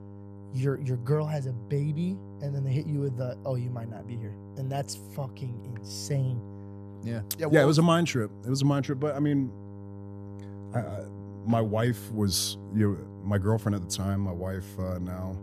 your your girl has a baby and then they hit you with the oh you might not be here and that's fucking insane. Yeah, yeah, well, yeah, it was a mind trip. It was a mind trip. But I mean, I, I, my wife was, you know, my girlfriend at the time, my wife uh, now,